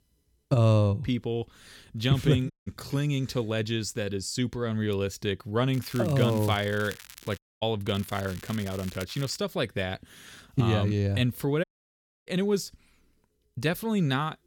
oh. people jumping and clinging to ledges that is super unrealistic running through oh. gunfire like wall of gunfire and coming out untouched, you know, stuff like that. Um, yeah, yeah. And for whatever like, and it was definitely not